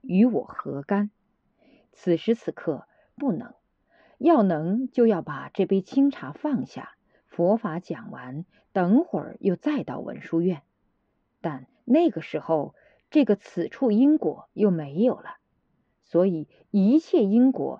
与我何干？此时此刻不能，要能就要把这杯清茶放下，佛法讲完，等会儿又再到文殊院。但那个时候，这个此处因果又没有了，所以一切因果